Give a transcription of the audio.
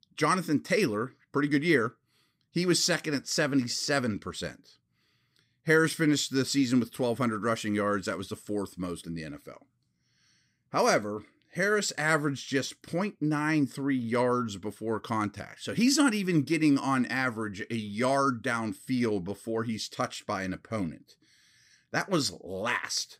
Jonathan Taylor, pretty good year, he was second at 77%. Harris finished the season with 1,200 rushing yards. That was the fourth most in the NFL. However, Harris averaged just 0.93 yards before contact. So he's not even getting, on average, a yard downfield before he's touched by an opponent. That was last